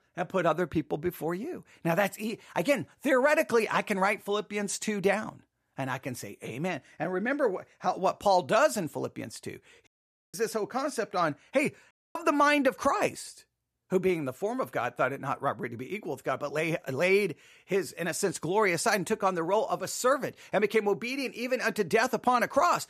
and put other people before you. Now that's, e- again, theoretically, I can write Philippians 2 down and I can say amen. And remember what how, what Paul does in Philippians 2. He bases this whole concept on, hey, have the mind of Christ. Who being the form of God thought it not robbery to be equal with God, but lay, laid his, in a sense, glory aside and took on the role of a servant and became obedient even unto death upon a cross.